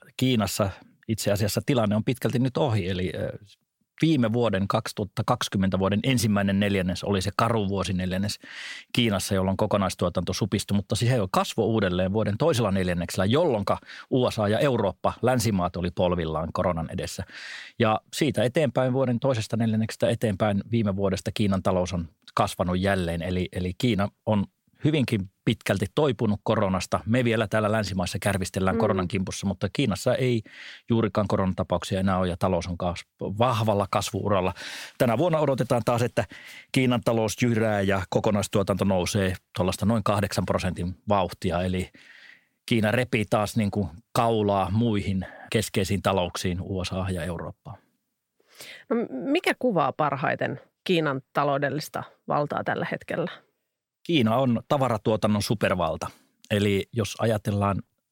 Kiinassa itse asiassa tilanne on pitkälti nyt ohi. Eli viime vuoden 2020 vuoden ensimmäinen neljännes oli se karu vuosi neljännes Kiinassa, jolloin kokonaistuotanto supistui, mutta siihen ei ole uudelleen vuoden toisella neljänneksellä, jolloin USA ja Eurooppa, länsimaat oli polvillaan koronan edessä. Ja siitä eteenpäin vuoden toisesta neljänneksestä eteenpäin viime vuodesta Kiinan talous on kasvanut jälleen, eli, eli Kiina on hyvinkin pitkälti toipunut koronasta. Me vielä täällä länsimaissa kärvistellään mm. koronan kimpussa, mutta Kiinassa ei juurikaan koronatapauksia enää ole ja talous on kasv- vahvalla kasvuuralla. Tänä vuonna odotetaan taas, että Kiinan talous jyrää ja kokonaistuotanto nousee tuollaista noin 8 prosentin vauhtia, eli Kiina repii taas niin kuin kaulaa muihin keskeisiin talouksiin USA ja Eurooppaan. No, mikä kuvaa parhaiten Kiinan taloudellista valtaa tällä hetkellä? Kiina on tavaratuotannon supervalta. Eli jos ajatellaan